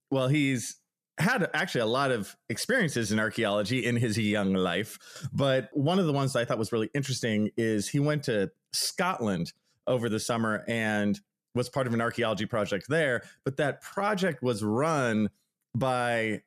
well, he's had actually a lot of experiences in archaeology in his young life. But one of the ones that I thought was really interesting is he went to Scotland over the summer, and was part of an archaeology project there. But that project was run by